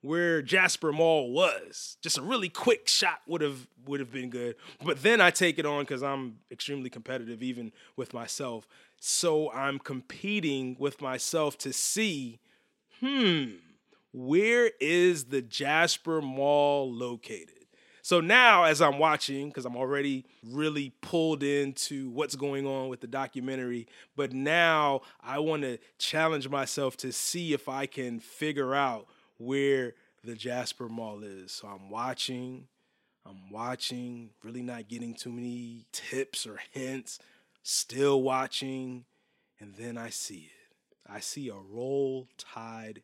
where Jasper Mall was. Just a really quick shot would have been good. But then I take it on because I'm extremely competitive, even with myself. So I'm competing with myself to see hmm, where is the Jasper Mall located? So now, as I'm watching, because I'm already really pulled into what's going on with the documentary, but now I want to challenge myself to see if I can figure out where the Jasper Mall is. So I'm watching, I'm watching, really not getting too many tips or hints, still watching, and then I see it. I see a roll tied